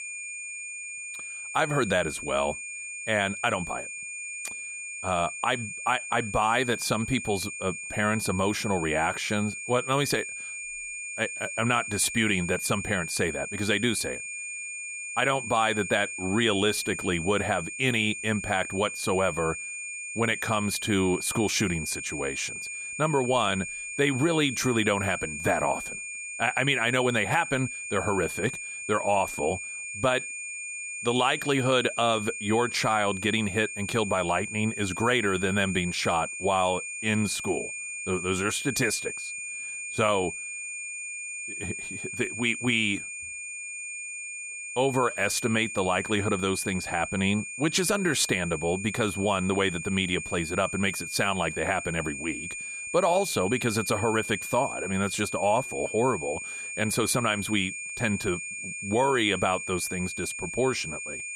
I've heard that as well, and I don't buy it. Uh, I, I I buy that some people's uh, parents' emotional reactions. What well, let me say? I, I, I'm not disputing that some parents say that because they do say it. I don't buy that that realistically would have any impact whatsoever. When it comes to school shooting situations, number one, they really truly don't happen that often. I mean, I know when they happen, they're horrific, they're awful, but the likelihood of your child getting hit and killed by lightning is greater than them being shot while in school. Those are statistics. So we, we, overestimate the likelihood of those things happening, which is understandable because one the way that the media plays it up and makes it sound like they happen every week, but also because it's a horrific thought. I mean that's just awful, horrible. And so sometimes we tend to worry about those things disproportionately.